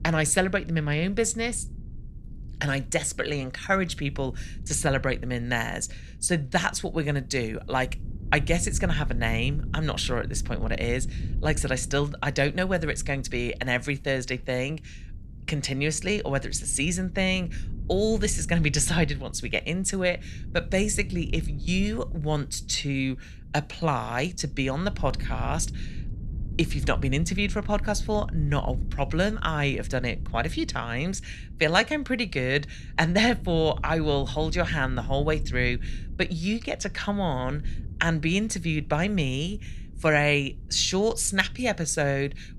And I celebrate them in my own business. And I desperately encourage people to celebrate them in theirs. So that's what we're gonna do. Like, I guess it's gonna have a name. I'm not sure at this point what it is. Like I said, I still I don't know whether it's going to be an every Thursday thing continuously or whether it's the season thing. All this is going to be decided once we get into it. But basically, if you want to apply to be on the podcast, if you've not been interviewed for a podcast before, not a problem. I have done it quite a few times, feel like I'm pretty good. And therefore, I will hold your hand the whole way through. But you get to come on and be interviewed by me for a short, snappy episode